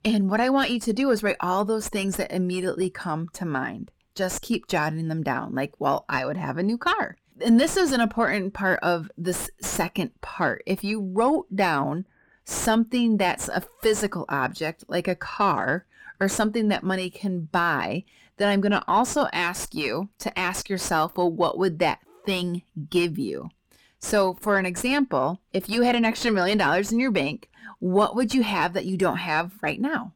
And what I want you to do is write all those things that immediately come to mind. Just keep jotting them down, like, well, I would have a new car. And this is an important part of this second part. If you wrote down something that's a physical object, like a car or something that money can buy, then I'm gonna also ask you to ask yourself, well, what would that thing give you? So, for an example, if you had an extra million dollars in your bank, what would you have that you don't have right now?